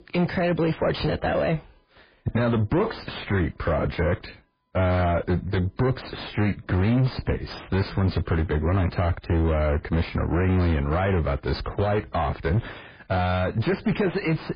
incredibly fortunate that way. Now, the Brooks Street project, uh, the Brooks Street green space. This one's a pretty big one. I talk to uh, Commissioner Ringley and Wright about this quite often, uh, just because it's